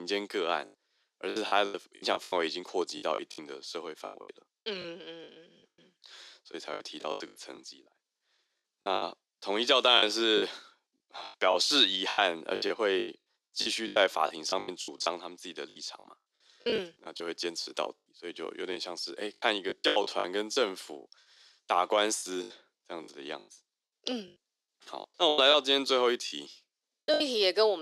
间个案。而是它的影响范围已经扩及到一定的社会范围了。嗯嗯嗯嗯，所以才会提到这个层级来。那统一教当然是表示遗憾，而且会继续在法庭上面主张他们自己的立场嘛。嗯，那就会坚持到底，所以就有点像是哎，看一个教团跟政府打官司这样子的样子。嗯，好，那我们来到今天最后一题。这一题也跟我